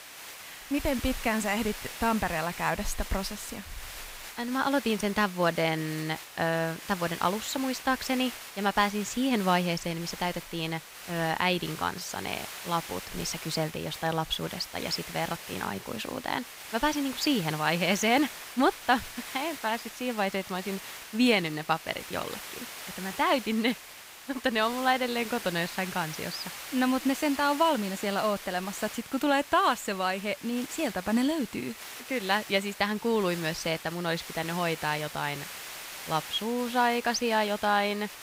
Miten pitkään sä ehdit Tampereella käydä sitä prosessia? Mä aloitin sen tämän vuoden, tämän vuoden alussa muistaakseni ja mä pääsin siihen vaiheeseen, missä täytettiin äidin kanssa ne laput, missä kyseltiin jostain lapsuudesta ja sitten verrattiin aikuisuuteen. Mä pääsin siihen vaiheeseen, mutta en päässyt siihen vaiheeseen, että mä olisin vienyt ne paperit jollekin. Että mä täytin ne, mutta ne on mulla edelleen kotona jossain kansiossa. No mutta ne sentään on valmiina siellä oottelemassa, että sitten kun tulee taas se vaihe, niin sieltäpä ne löytyy. Kyllä. Ja siis tähän kuului myös se, että mun olisi pitänyt hoitaa jotain lapsuusaikaisia, jotain